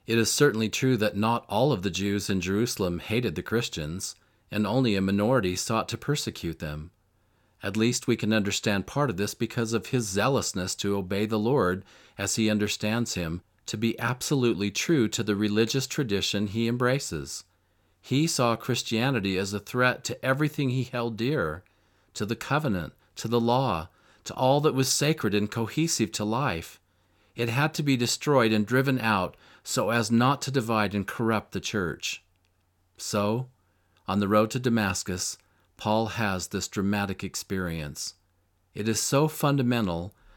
It is certainly true that not all of the Jews in Jerusalem hated the Christians, and only a minority sought to persecute them. At least we can understand part of this because of his zealousness to obey the Lord as he understands him, to be absolutely true to the religious tradition he embraces. He saw Christianity as a threat to everything he held dear to the covenant, to the law, to all that was sacred and cohesive to life. It had to be destroyed and driven out so as not to divide and corrupt the church. So, on the road to Damascus, Paul has this dramatic experience. It is so fundamental